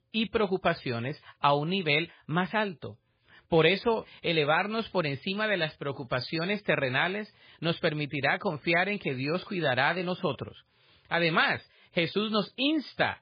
y preocupaciones a un nivel más alto. Por eso, elevarnos por encima de las preocupaciones terrenales nos permitirá confiar en que Dios cuidará de nosotros. Además, Jesús nos insta